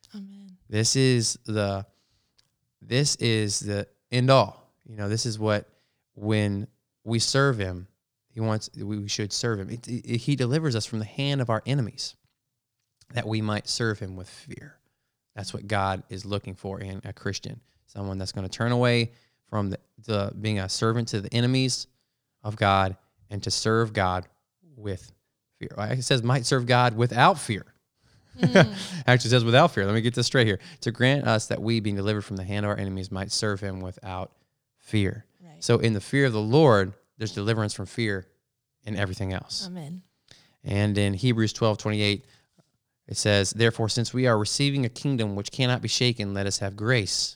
Amen. This is the, this is the end all. You know, this is what, when we serve Him, He wants we should serve Him. It, it, he delivers us from the hand of our enemies, that we might serve Him with fear. That's what God is looking for in a Christian, someone that's going to turn away from the, the being a servant to the enemies of God and to serve God with fear. Like it says might serve God without fear. Actually says without fear. Let me get this straight here: to grant us that we, being delivered from the hand of our enemies, might serve Him without fear. Right. So, in the fear of the Lord, there's deliverance from fear and everything else. Amen. And in Hebrews twelve twenty-eight, it says, "Therefore, since we are receiving a kingdom which cannot be shaken, let us have grace